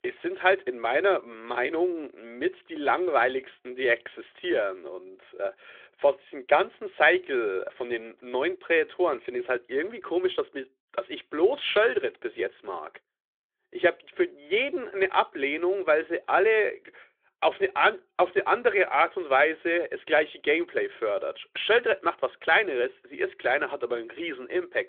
es sind halt in meiner Meinung mit die langweiligsten, die existieren. Und vor äh, diesem ganzen Cycle von den neuen Prätoren finde ich es halt irgendwie komisch, dass mir. Dass ich bloß Sheldred bis jetzt mag. Ich habe für jeden eine Ablehnung, weil sie alle auf eine, an- auf eine andere Art und Weise das gleiche Gameplay fördert. Sheldred macht was kleineres, sie ist kleiner, hat aber einen riesen